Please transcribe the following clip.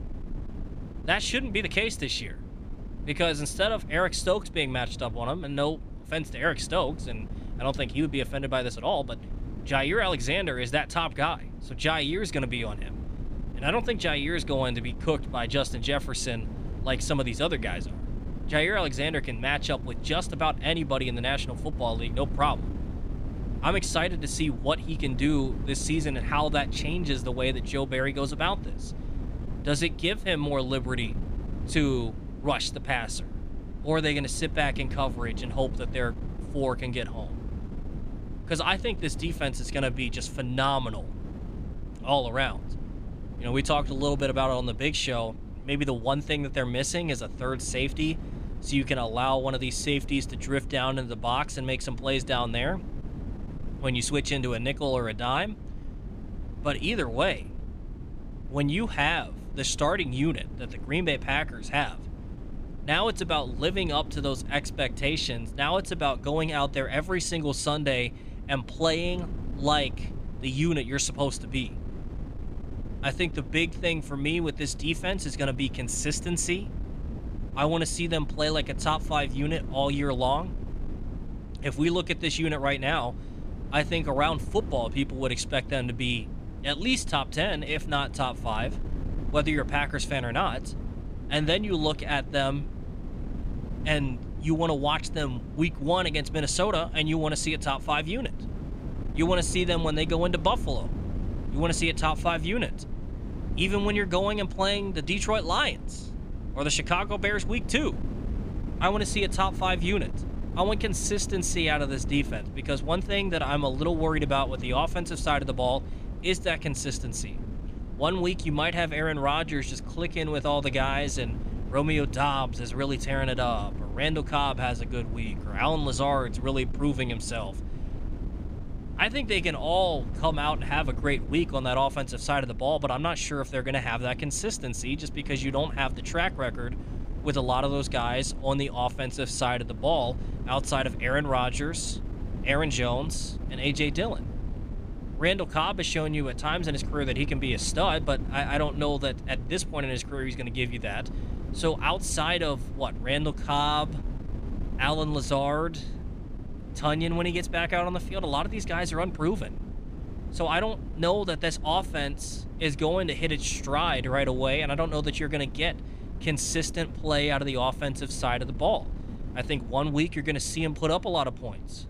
that shouldn't be the case this year because instead of eric stokes being matched up on him and no offense to eric stokes and i don't think he would be offended by this at all but jair alexander is that top guy so jair is going to be on him and i don't think jair is going to be cooked by justin jefferson like some of these other guys are jair alexander can match up with just about anybody in the national football league no problem i'm excited to see what he can do this season and how that changes the way that joe barry goes about this does it give him more liberty to rush the passer or are they going to sit back in coverage and hope that their four can get home because i think this defense is going to be just phenomenal all around you know we talked a little bit about it on the big show Maybe the one thing that they're missing is a third safety, so you can allow one of these safeties to drift down into the box and make some plays down there when you switch into a nickel or a dime. But either way, when you have the starting unit that the Green Bay Packers have, now it's about living up to those expectations. Now it's about going out there every single Sunday and playing like the unit you're supposed to be. I think the big thing for me with this defense is going to be consistency. I want to see them play like a top five unit all year long. If we look at this unit right now, I think around football, people would expect them to be at least top 10, if not top five, whether you're a Packers fan or not. And then you look at them and you want to watch them week one against Minnesota and you want to see a top five unit. You want to see them when they go into Buffalo, you want to see a top five unit. Even when you're going and playing the Detroit Lions or the Chicago Bears, week two, I want to see a top five unit. I want consistency out of this defense because one thing that I'm a little worried about with the offensive side of the ball is that consistency. One week you might have Aaron Rodgers just click in with all the guys, and Romeo Dobbs is really tearing it up, or Randall Cobb has a good week, or Alan Lazard's really proving himself. I think they can all come out and have a great week on that offensive side of the ball, but I'm not sure if they're going to have that consistency just because you don't have the track record with a lot of those guys on the offensive side of the ball outside of Aaron Rodgers, Aaron Jones, and A.J. Dillon. Randall Cobb has shown you at times in his career that he can be a stud, but I, I don't know that at this point in his career he's going to give you that. So outside of what, Randall Cobb, Alan Lazard? Tunyon, when he gets back out on the field, a lot of these guys are unproven. So I don't know that this offense is going to hit its stride right away. And I don't know that you're going to get consistent play out of the offensive side of the ball. I think one week you're going to see him put up a lot of points.